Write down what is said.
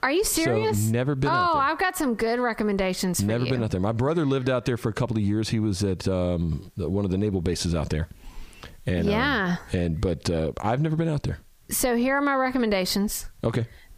Are you serious? So never been oh, out there. Oh, I've got some good recommendations for never you. Never been out there. My brother lived out there for a couple of years. He was at um, one of the naval bases out there and yeah um, and but uh, i've never been out there so here are my recommendations okay